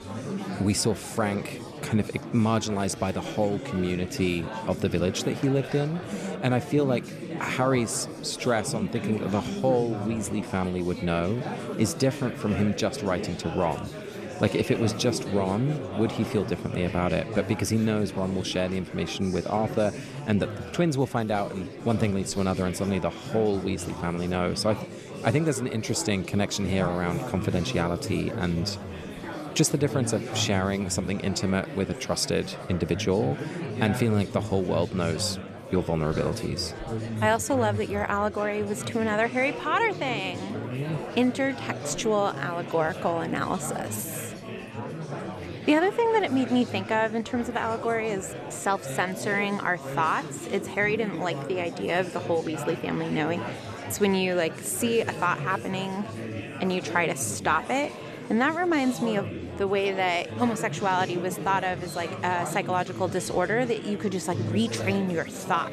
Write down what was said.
we saw Frank kind of marginalized by the whole community of the village that he lived in. Mm-hmm. And I feel like Harry's stress on thinking that the whole Weasley family would know is different from him just writing to Ron. Like, if it was just Ron, would he feel differently about it? But because he knows Ron will share the information with Arthur and that the twins will find out, and one thing leads to another, and suddenly the whole Weasley family knows. So I, th- I think there's an interesting connection here around confidentiality and just the difference of sharing something intimate with a trusted individual and feeling like the whole world knows your vulnerabilities. I also love that your allegory was to another Harry Potter thing no. intertextual allegorical analysis. The other thing that it made me think of in terms of allegory is self censoring our thoughts. It's Harry didn't like the idea of the whole Weasley family knowing. It's when you like see a thought happening and you try to stop it. And that reminds me of the way that homosexuality was thought of as like a psychological disorder that you could just like retrain your